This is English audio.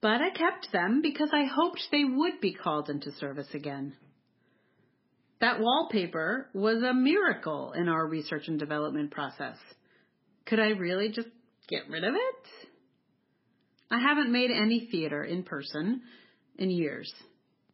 But I kept them because I hoped they would be called into service again. That wallpaper was a miracle in our research and development process. Could I really just get rid of it? I haven't made any theater in person in years.